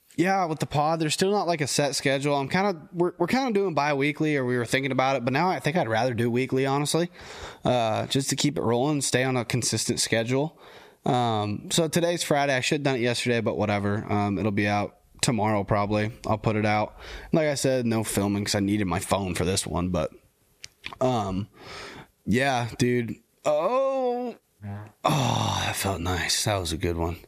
yeah, with the pod, there's still not like a set schedule. I'm kind of, we're, we're kind of doing bi-weekly or we were thinking about it, but now I think I'd rather do weekly, honestly, uh, just to keep it rolling stay on a consistent schedule. Um, so today's Friday, I should have done it yesterday, but whatever. Um, it'll be out tomorrow. Probably I'll put it out. Like I said, no filming cause I needed my phone for this one, but, um, yeah, dude. Oh, oh, that felt nice. That was a good one